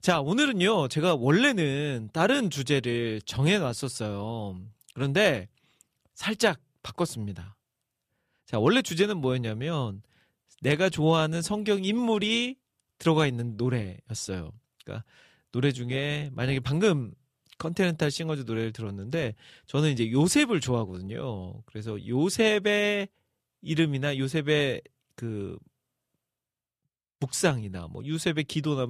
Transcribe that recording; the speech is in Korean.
자, 오늘은요, 제가 원래는 다른 주제를 정해놨었어요. 그런데 살짝 바꿨습니다. 자, 원래 주제는 뭐였냐면 내가 좋아하는 성경인물이 들어가 있는 노래였어요. 그러니까 노래 중에 만약에 방금 컨테넌탈 싱어즈 노래를 들었는데 저는 이제 요셉을 좋아하거든요. 그래서 요셉의 이름이나 요셉의 그북상이나뭐 요셉의 기도나